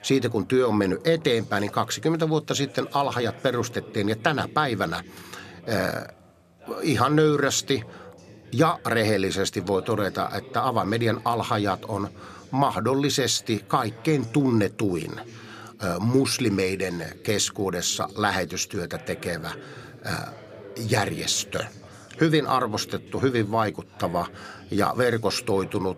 siitä, kun työ on mennyt eteenpäin, niin 20 vuotta sitten alhajat perustettiin ja tänä päivänä ä, ihan nöyrästi ja rehellisesti voi todeta, että Ava median alhajat on mahdollisesti kaikkein tunnetuin muslimeiden keskuudessa lähetystyötä tekevä järjestö. Hyvin arvostettu, hyvin vaikuttava ja